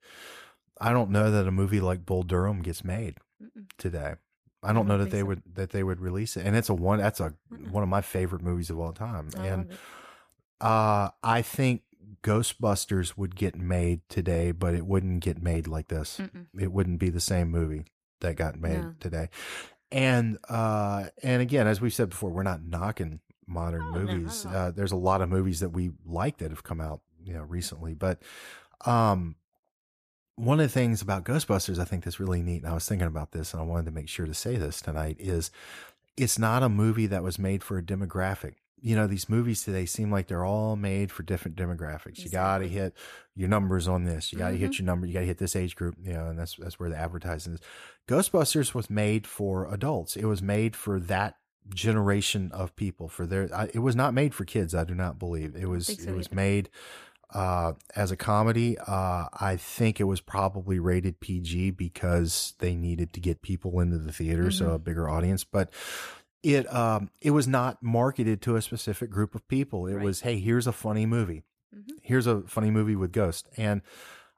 I don't know that a movie like Bull Durham gets made Mm-mm. today. I don't, I don't know that they it. would that they would release it, and it's a one that's a mm-hmm. one of my favorite movies of all time. I and uh, I think Ghostbusters would get made today, but it wouldn't get made like this. Mm-mm. It wouldn't be the same movie that got made yeah. today. And uh, and again, as we've said before, we're not knocking modern oh, movies. No, like uh, there is a lot of movies that we like that have come out you know, recently, but. Um, one of the things about Ghostbusters, I think that's really neat. And I was thinking about this and I wanted to make sure to say this tonight is it's not a movie that was made for a demographic. You know, these movies today seem like they're all made for different demographics. Exactly. You gotta hit your numbers on this. You gotta mm-hmm. hit your number. You gotta hit this age group. You know, and that's, that's where the advertising is. Ghostbusters was made for adults. It was made for that generation of people for their, I, it was not made for kids. I do not believe it was, so, yeah. it was made. Uh, as a comedy uh i think it was probably rated pg because they needed to get people into the theater mm-hmm. so a bigger audience but it um it was not marketed to a specific group of people it right. was hey here's a funny movie mm-hmm. here's a funny movie with ghost and